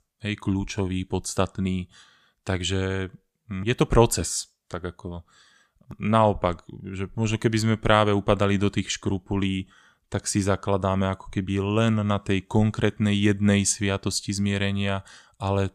Hej, kľúčový, podstatný. Takže je to proces, tak ako... Naopak, že možno keby sme práve upadali do tých škrupulí, tak si zakladáme ako keby len na tej konkrétnej jednej sviatosti zmierenia, ale